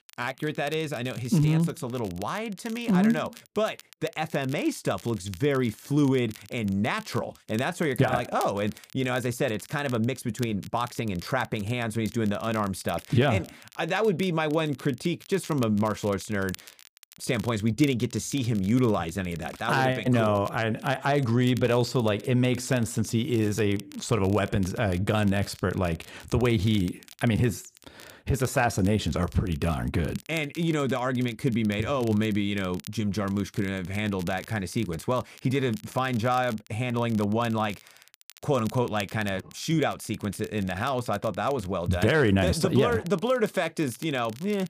accurate that is. I know his stance mm-hmm. looks a little wide to me. Mm-hmm. I don't know, but the FMA stuff looks very fluid and natural, and that's where you're kind yeah. of like, oh, and you know, as I said, it's kind of a mix between boxing and trapping hands when he's doing the unarmed stuff. Yeah, and uh, that would be my one critique, just from a martial arts nerd. Standpoints. We didn't get to see him utilize any of that. that would have been I know. Cool. I I agree, but also like it makes sense since he is a sort of a weapons uh, gun expert. Like the way he, I mean his his assassinations are pretty darn good. And you know, the argument could be made. Oh well, maybe you know, Jim Jarmusch couldn't have handled that kind of sequence. Well, he did a fine job handling the one like quote unquote, like kind of shootout sequence in the house. I thought that was well done. Very nice. The, the, blur, yeah. the blurred effect is, you know,